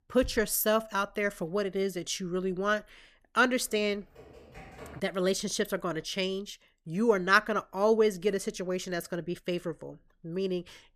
Put yourself out there for what it is that you really want understand that relationships are going to change. You are not going to always get a situation that's going to be favorable. Meaning